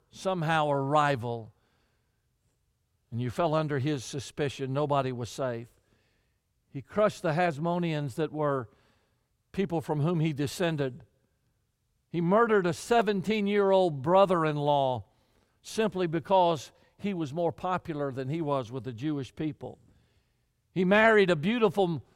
somehow a rival, and you fell under his suspicion, nobody was safe. He crushed the Hasmoneans that were people from whom he descended. He murdered a 17 year- old brother-in-law simply because he was more popular than he was with the Jewish people. He married a beautiful